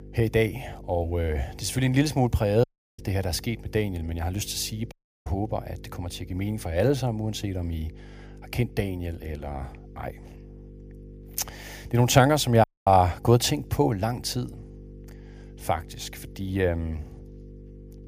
her i dag. Og øh, det er selvfølgelig en lille smule præget alt det her, der er sket med Daniel, men jeg har lyst til at sige bare, håber, at det kommer til at give mening for jer alle sammen, uanset om I har kendt Daniel eller ej. Det er nogle tanker, som jeg har gået og tænkt på lang tid, faktisk, fordi øh,